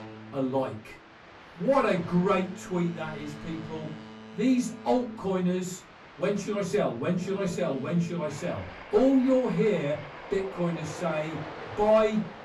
alike what a great tweet that is people these altcoiners when should i sell when should i sell when should i sell all you hear bitcoiners say buy